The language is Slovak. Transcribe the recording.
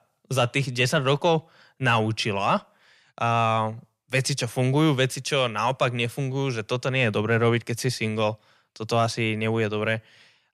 za tých 10 rokov naučila. Veci, čo fungujú, veci, čo naopak nefungujú, že toto nie je dobré robiť, keď si single. Toto asi nebude dobré.